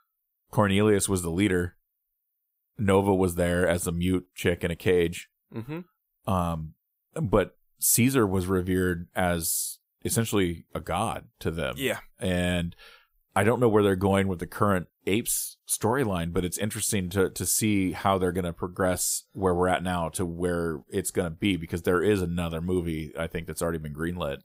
Cornelius was the leader, Nova was there as a mute chick in a cage, mm-hmm. um, but Caesar was revered as essentially a god to them. Yeah. And I don't know where they're going with the current apes storyline, but it's interesting to to see how they're going to progress where we're at now to where it's going to be because there is another movie I think that's already been greenlit.